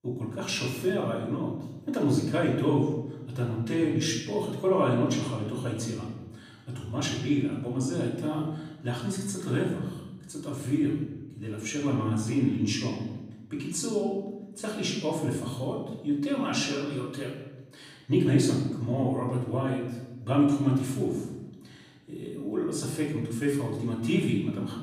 הוא כל כך שופע רעיונות. אם אתה מוזיקאי טוב, אתה נוטה לשפוך את כל הרעיונות שלך לתוך היצירה. התרומה שלי לאלבום הזה הייתה להכניס קצת רווח, קצת אוויר, כדי לאפשר למאזין לנשום. בקיצור, צריך לשאוף לפחות יותר מאשר ליותר. לי ניק מייסון, כמו רוברט ווייט, בא מתחום התיפוף. הוא ללא ספק המתופף האולטימטיבי, אם אתה